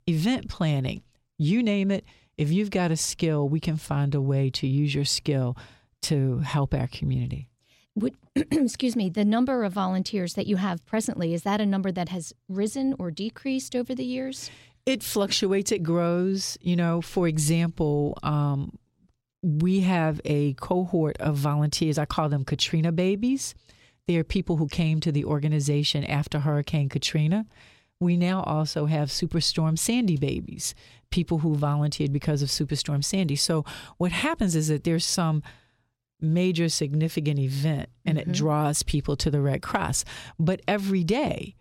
event planning. you name it. if you've got a skill, we can find a way to use your skill to help our community. Would, excuse me, the number of volunteers that you have presently, is that a number that has risen or decreased over the years? it fluctuates. it grows. you know, for example, um, we have a cohort of volunteers. i call them katrina babies. There are people who came to the organization after Hurricane Katrina. We now also have Superstorm Sandy babies, people who volunteered because of Superstorm Sandy. So, what happens is that there's some major significant event and mm-hmm. it draws people to the Red Cross. But every day,